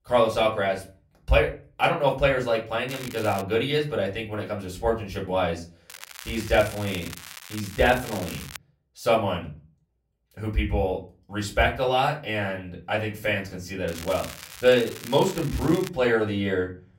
carlos alcaraz player i don't know if players like playing him because of how good he is but i think when it comes to sportsmanship wise he's definitely he's definitely someone who people respect a lot and i think fans can see that as well the most improved player of the year